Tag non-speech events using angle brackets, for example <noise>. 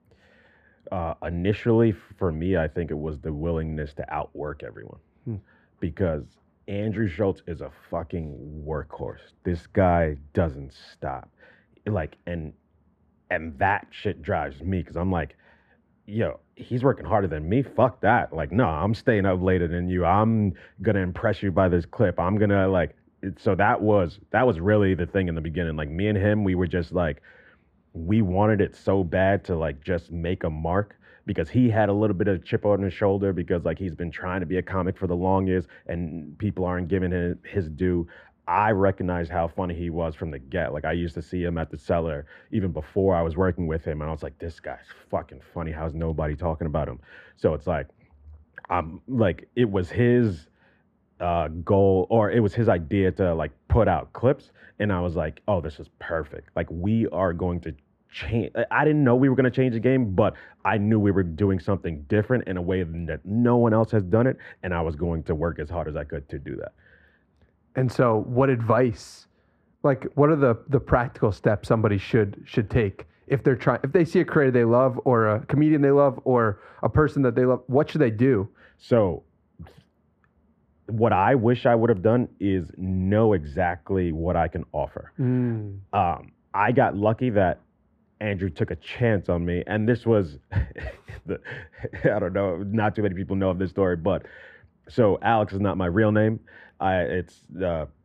uh initially for me i think it was the willingness to outwork everyone hmm. because andrew schultz is a fucking workhorse this guy doesn't stop like and and that shit drives me because i'm like yo he's working harder than me fuck that like no i'm staying up later than you i'm gonna impress you by this clip i'm gonna like it, so that was that was really the thing in the beginning like me and him we were just like we wanted it so bad to like just make a mark because he had a little bit of a chip on his shoulder because, like, he's been trying to be a comic for the longest and people aren't giving him his due. I recognize how funny he was from the get. Like, I used to see him at the cellar even before I was working with him. And I was like, this guy's fucking funny. How's nobody talking about him? So it's like, I'm like, it was his. Uh, goal, or it was his idea to like put out clips, and I was like, "Oh, this is perfect! Like, we are going to change." I didn't know we were going to change the game, but I knew we were doing something different in a way that no one else has done it. And I was going to work as hard as I could to do that. And so, what advice? Like, what are the the practical steps somebody should should take if they're trying? If they see a creator they love, or a comedian they love, or a person that they love, what should they do? So what i wish i would have done is know exactly what i can offer mm. um i got lucky that andrew took a chance on me and this was <laughs> the i don't know not too many people know of this story but so alex is not my real name i it's uh